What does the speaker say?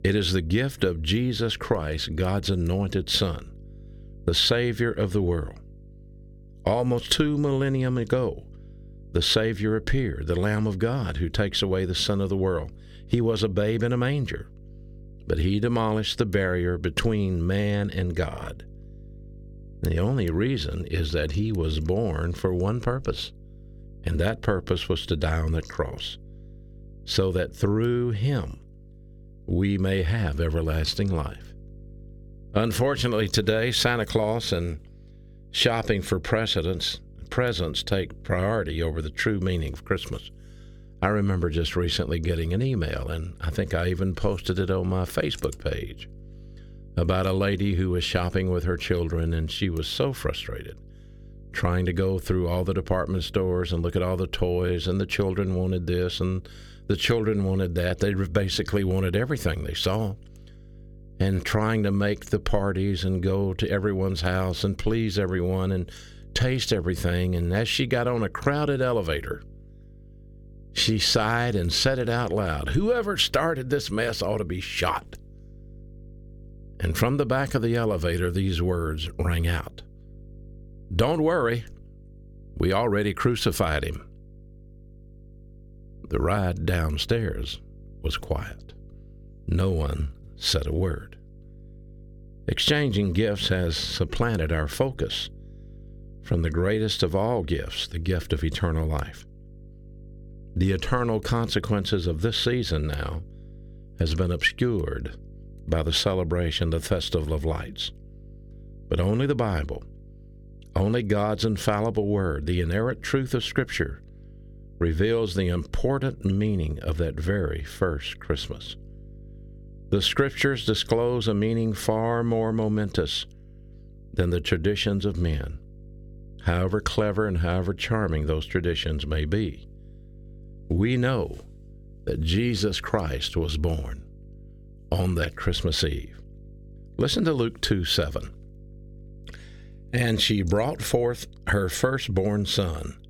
It is the gift of Jesus Christ, God's anointed Son, the Savior of the world. Almost two millennium ago, the saviour appeared the lamb of god who takes away the sin of the world he was a babe in a manger but he demolished the barrier between man and god. And the only reason is that he was born for one purpose and that purpose was to die on that cross so that through him we may have everlasting life unfortunately today santa claus and. Shopping for precedence presents take priority over the true meaning of Christmas. I remember just recently getting an email and I think I even posted it on my Facebook page about a lady who was shopping with her children and she was so frustrated, trying to go through all the department stores and look at all the toys and the children wanted this and the children wanted that. They basically wanted everything they saw. And trying to make the parties and go to everyone's house and please everyone and taste everything. And as she got on a crowded elevator, she sighed and said it out loud Whoever started this mess ought to be shot. And from the back of the elevator, these words rang out Don't worry, we already crucified him. The ride downstairs was quiet. No one. Said a word. Exchanging gifts has supplanted our focus from the greatest of all gifts, the gift of eternal life. The eternal consequences of this season now has been obscured by the celebration of the festival of lights. But only the Bible, only God's infallible word, the inerrant truth of Scripture, reveals the important meaning of that very first Christmas. The scriptures disclose a meaning far more momentous than the traditions of men, however clever and however charming those traditions may be. We know that Jesus Christ was born on that Christmas Eve. Listen to Luke 2 7. And she brought forth her firstborn son,